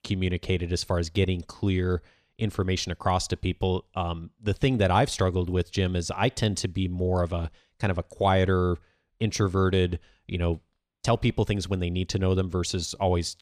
communicated as far as getting clear information across to people. Um, the thing that I've struggled with, Jim, is I tend to be more of a Kind of a quieter, introverted, you know, tell people things when they need to know them versus always